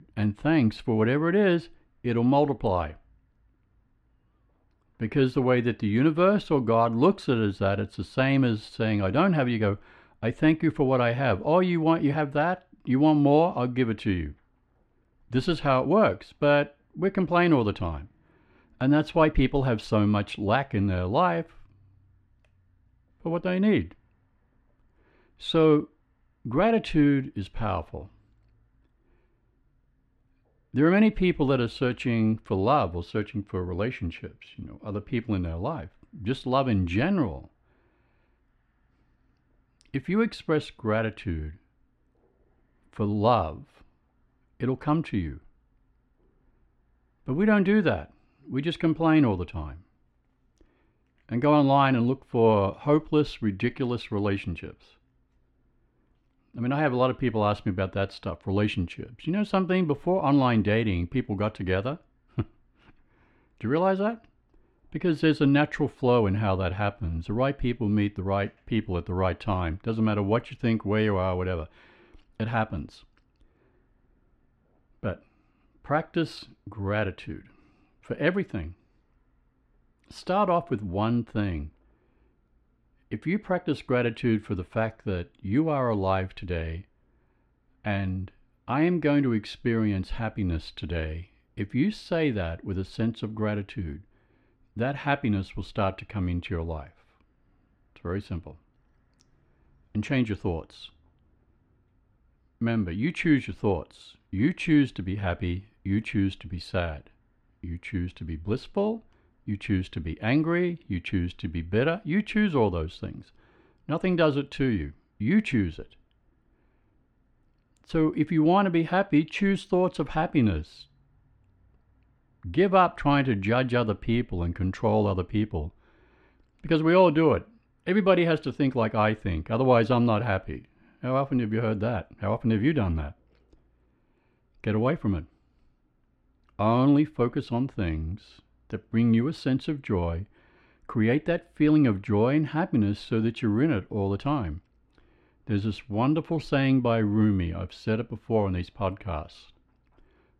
and thanks for whatever it is it'll multiply because the way that the universe or god looks at it is that it's the same as saying i don't have you, you go i thank you for what i have all oh, you want you have that you want more i'll give it to you this is how it works but we complain all the time and that's why people have so much lack in their life for what they need so Gratitude is powerful. There are many people that are searching for love or searching for relationships, you know, other people in their life, just love in general. If you express gratitude for love, it'll come to you. But we don't do that. We just complain all the time and go online and look for hopeless, ridiculous relationships. I mean, I have a lot of people ask me about that stuff, relationships. You know something? Before online dating, people got together. Do you realize that? Because there's a natural flow in how that happens. The right people meet the right people at the right time. Doesn't matter what you think, where you are, whatever. It happens. But practice gratitude for everything, start off with one thing. If you practice gratitude for the fact that you are alive today and I am going to experience happiness today, if you say that with a sense of gratitude, that happiness will start to come into your life. It's very simple. And change your thoughts. Remember, you choose your thoughts. You choose to be happy, you choose to be sad, you choose to be blissful. You choose to be angry. You choose to be bitter. You choose all those things. Nothing does it to you. You choose it. So, if you want to be happy, choose thoughts of happiness. Give up trying to judge other people and control other people because we all do it. Everybody has to think like I think, otherwise, I'm not happy. How often have you heard that? How often have you done that? Get away from it. Only focus on things. That bring you a sense of joy, create that feeling of joy and happiness so that you're in it all the time. There's this wonderful saying by Rumi. I've said it before on these podcasts.